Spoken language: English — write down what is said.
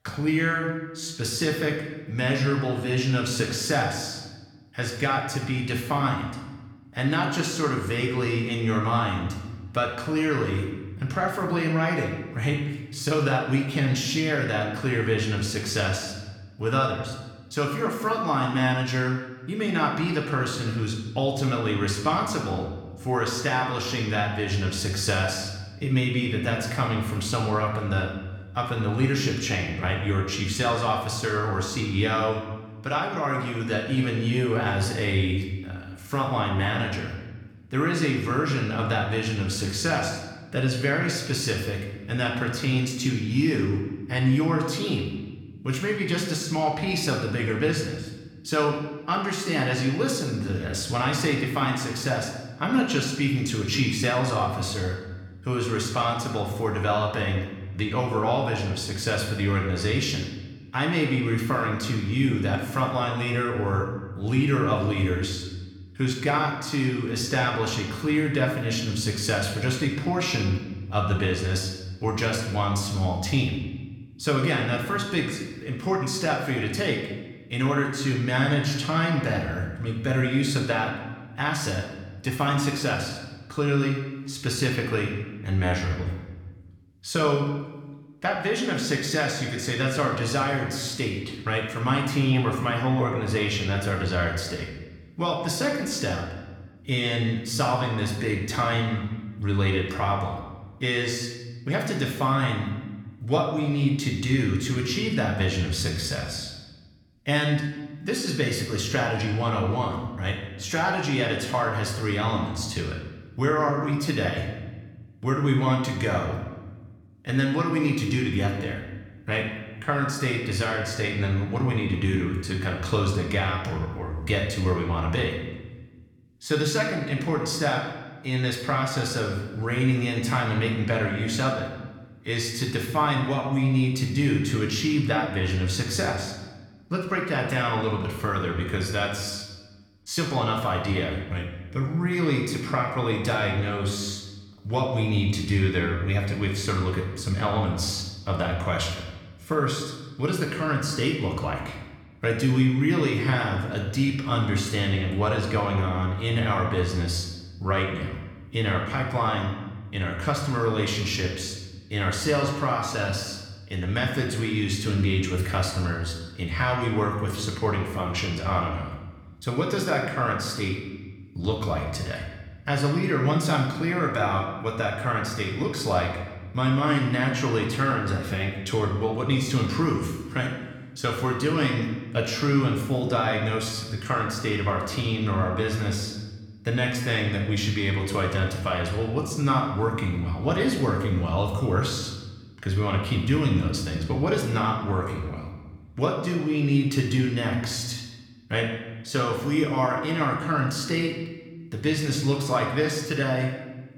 clear, specific, measurable vision of success has got to be defined and not just sort of vaguely in your mind, but clearly and preferably in writing, right? So that we can share that clear vision of success with others. So if you're a frontline manager, you may not be the person who's ultimately responsible for establishing that vision of success. It may be that that's coming from somewhere up in the up in the leadership chain, right? Your chief sales officer or CEO. But I would argue that even you, as a uh, frontline manager, there is a version of that vision of success that is very specific and that pertains to you and your team, which may be just a small piece of the bigger business. So understand as you listen to this, when I say define success, I'm not just speaking to a chief sales officer who is responsible for developing the overall vision of success for the organization i may be referring to you that frontline leader or leader of leaders who's got to establish a clear definition of success for just a portion of the business or just one small team so again that first big important step for you to take in order to manage time better to make better use of that asset define success clearly specifically and measurably so that vision of success, you could say, that's our desired state, right? For my team or for my whole organization, that's our desired state. Well, the second step in solving this big time related problem is we have to define what we need to do to achieve that vision of success. And this is basically strategy 101, right? Strategy at its heart has three elements to it where are we today? Where do we want to go? and then what do we need to do to get there right current state desired state and then what do we need to do to, to kind of close the gap or, or get to where we want to be so the second important step in this process of reining in time and making better use of it is to define what we need to do to achieve that vision of success let's break that down a little bit further because that's simple enough idea right but really to properly diagnose what we need to do there we have to, we have to sort of look at some elements of that question first what does the current state look like right do we really have a deep understanding of what is going on in our business right now in our pipeline in our customer relationships in our sales process in the methods we use to engage with customers in how we work with supporting functions on and on so what does that current state look like today as a leader once I'm clear about what that current state looks like my mind naturally turns I think toward well what needs to improve right so if we're doing a true and full diagnosis of the current state of our team or our business the next thing that we should be able to identify is well what's not working well what is working well of course because we want to keep doing those things but what is not working well what do we need to do next right so if we are in our current state the business looks like this today.